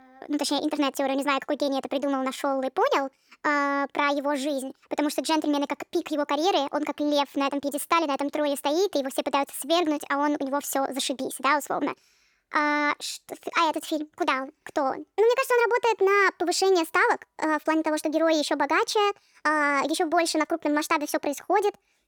ну точнее, интернет-теорию, не знаю, какой гений это придумал, нашел и понял про его жизнь. Потому что джентльмены как пик его карьеры. Он как лев на этом пьедестале, на этом трое стоит, и его все пытаются свергнуть, а он у него все зашибись, да, условно. А, а этот фильм? Куда он? Кто он? Ну, мне кажется, он работает на повышение ставок в плане того, что герои еще богаче, еще больше на крупном масштабе все происходит.